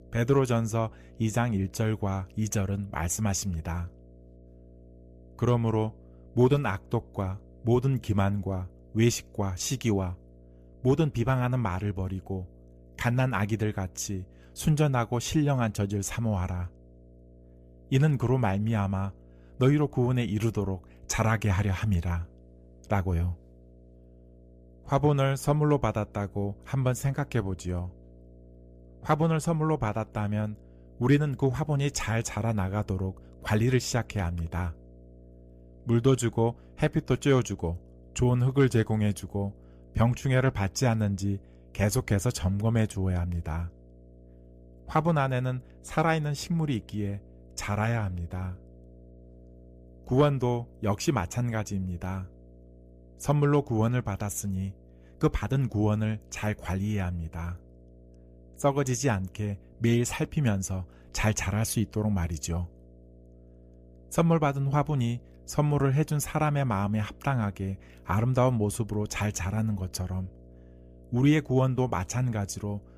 베드로전서 2장 1절과 2절은 말씀하십니다. 그러므로 모든 악독과 모든 기만과 외식과 시기와 모든 비방하는 말을 버리고 갓난 아기들 같이 순전하고 신령한 저질 사모하라. 이는 그로 말미암아 너희로 구원에 이르도록 자라게 하려 함이라.라고요. 화분을 선물로 받았다고 한번 생각해 보지요. 화분을 선물로 받았다면 우리는 그 화분이 잘 자라나가도록 관리를 시작해야 합니다. 물도 주고 햇빛도 쬐어주고 좋은 흙을 제공해주고 병충해를 받지 않는지 계속해서 점검해 주어야 합니다. 화분 안에는 살아있는 식물이 있기에 자라야 합니다. 구원도 역시 마찬가지입니다. 선물로 구원을 받았으니 그 받은 구원을 잘 관리해야 합니다. 썩어지지 않게 매일 살피면서 잘 자랄 수 있도록 말이죠. 선물 받은 화분이 선물을 해준 사람의 마음에 합당하게 아름다운 모습으로 잘 자라는 것처럼 우리의 구원도 마찬가지로